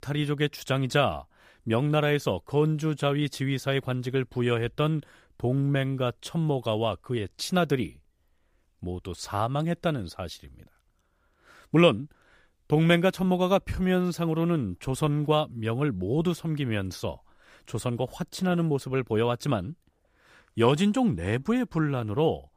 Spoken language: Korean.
주장이자 명나라에서 건주자위지휘사의 관직을 부여했던 동맹가 천모가와 그의 친아들이 모두 사망했다는 사실입니다. 물론 동맹가 천모가가 표면상으로는 조선과 명을 모두 섬기면서 조선과 화친하는 모습을 보여왔지만 여진족 내부의 분란으로